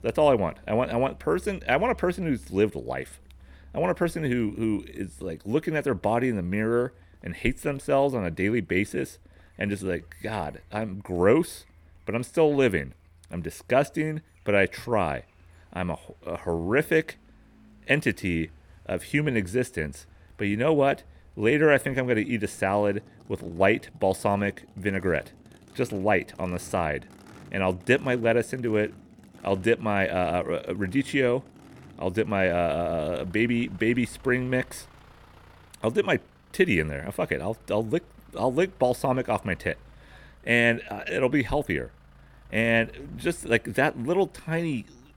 That's all I want. I want I want, person, I want a person who's lived life. I want a person who, who is like looking at their body in the mirror and hates themselves on a daily basis and just like, God, I'm gross, but I'm still living. I'm disgusting, but I try. I'm a, a horrific. Entity of human existence, but you know what? Later, I think I'm gonna eat a salad with light balsamic vinaigrette, just light on the side, and I'll dip my lettuce into it. I'll dip my uh, radicchio. I'll dip my uh, baby baby spring mix. I'll dip my titty in there. Oh, fuck it. I'll I'll lick I'll lick balsamic off my tit, and uh, it'll be healthier. And just like that little tiny